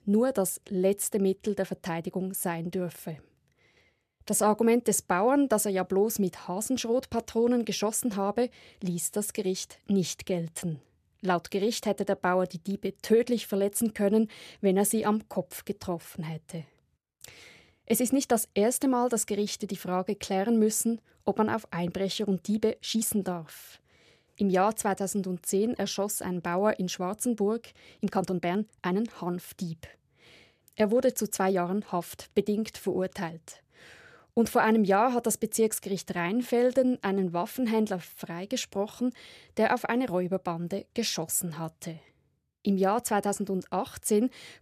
nur das letzte Mittel der Verteidigung sein dürfe. Das Argument des Bauern, dass er ja bloß mit Hasenschrotpatronen geschossen habe, ließ das Gericht nicht gelten. Laut Gericht hätte der Bauer die Diebe tödlich verletzen können, wenn er sie am Kopf getroffen hätte. Es ist nicht das erste Mal, dass Gerichte die Frage klären müssen, ob man auf Einbrecher und Diebe schießen darf. Im Jahr 2010 erschoss ein Bauer in Schwarzenburg im Kanton Bern einen Hanfdieb. Er wurde zu zwei Jahren haftbedingt verurteilt. Und vor einem Jahr hat das Bezirksgericht Rheinfelden einen Waffenhändler freigesprochen, der auf eine Räuberbande geschossen hatte. Im Jahr 2018